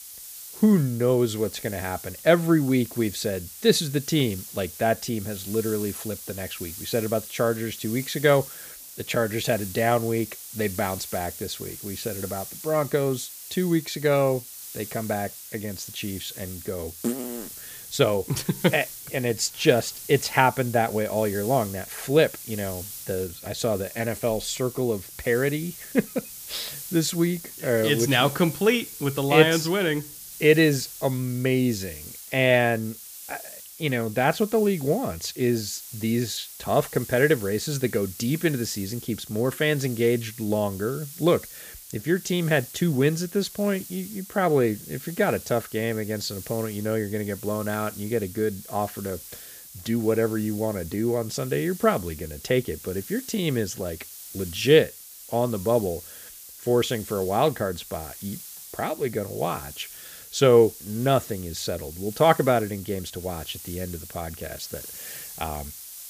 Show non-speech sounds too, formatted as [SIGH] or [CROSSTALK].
Who knows what's gonna happen? Every week we've said this is the team, like that team has literally flipped the next week. We said it about the Chargers two weeks ago. The Chargers had a down week. They bounce back this week. We said it about the Broncos two weeks ago. They come back against the Chiefs and go. Boof. So, [LAUGHS] and it's just, it's happened that way all year long. That flip, you know, the, I saw the NFL circle of parody [LAUGHS] this week. It's now you... complete with the Lions it's, winning. It is amazing. And, you know, that's what the league wants is these tough competitive races that go deep into the season keeps more fans engaged longer. Look, if your team had two wins at this point, you, you probably if you got a tough game against an opponent, you know you're going to get blown out and you get a good offer to do whatever you want to do on Sunday, you're probably going to take it. But if your team is like legit on the bubble forcing for a wild card spot, you probably going to watch so nothing is settled we'll talk about it in games to watch at the end of the podcast that um,